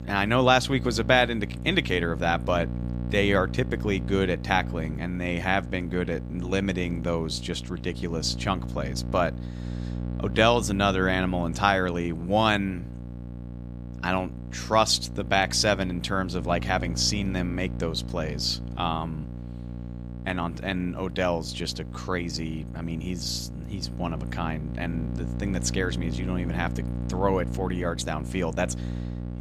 And I know last week was a bad indi- indicator of that, but they are typically good at tackling and they have been good at limiting those just ridiculous chunk plays. But Odell is another animal entirely one. I don't trust the back seven in terms of like having seen them make those plays. Um, and on, and Odell's just a crazy, I mean, he's, he's one of a kind. And the thing that scares me is you don't even have to throw it 40 yards downfield. That's,